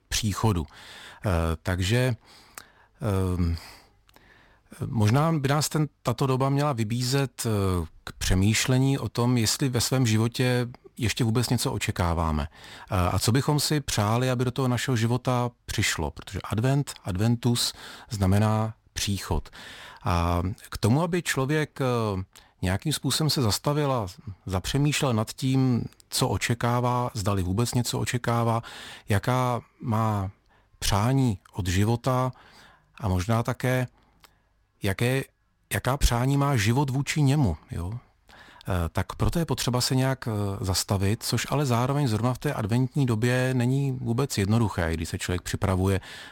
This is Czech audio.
příchodu. Takže možná by nás ten, tato doba měla vybízet k přemýšlení o tom, jestli ve svém životě ještě vůbec něco očekáváme. A co bychom si přáli, aby do toho našeho života přišlo? Protože advent, adventus, znamená Příchod. A k tomu, aby člověk nějakým způsobem se zastavil a zapřemýšlel nad tím, co očekává, zdali vůbec něco očekává, jaká má přání od života a možná také, jaké, jaká přání má život vůči němu, jo tak proto je potřeba se nějak zastavit, což ale zároveň zrovna v té adventní době není vůbec jednoduché, když se člověk připravuje